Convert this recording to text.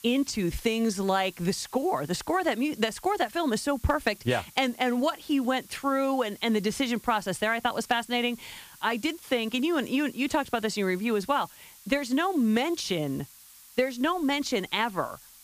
into things like the score. The score of that, mu- the score of that film is so perfect. Yeah. And, and what he went through and, and the decision process there I thought was fascinating. I did think, and you, you, you talked about this in your review as well, there's no mention, there's no mention ever